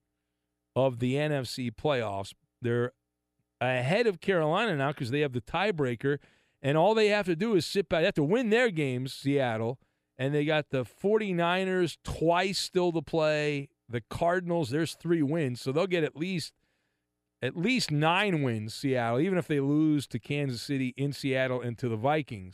of the NFC playoffs. They're ahead of carolina now because they have the tiebreaker and all they have to do is sit back they have to win their games seattle and they got the 49ers twice still to play the cardinals there's three wins so they'll get at least at least nine wins seattle even if they lose to kansas city in seattle and to the